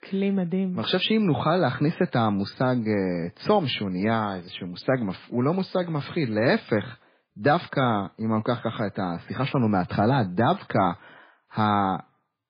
כלי מדהים. ואני חושב שאם נוכל להכניס את המושג צום, שהוא נהיה איזשהו מושג, הוא לא מושג מפחיד, להפך, דווקא, אם אני לוקח ככה את השיחה שלנו מההתחלה, דווקא